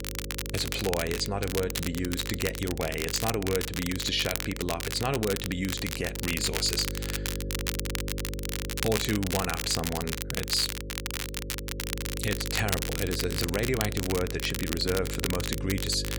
it's a ploy. it's not a word to be used to get your way. it's not a word to be used to shut people up. it's not a word to be used to get resources or to one-up someone. it's it's terrible. it is a, it's a radioactive word that should be reserved for the most egregious